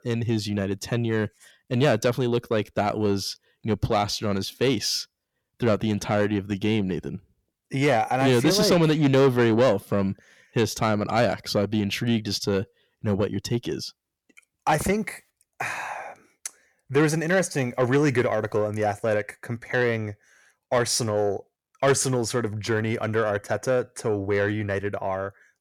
in his United tenure. And yeah, it definitely looked like that was you know plastered on his face throughout the entirety of the game, Nathan. Yeah, and you I know feel this like... is someone that you know very well from his time at Ajax. So I'd be intrigued as to you know what your take is. I think uh, there was an interesting, a really good article in the Athletic comparing Arsenal, Arsenal's sort of journey under Arteta to where United are,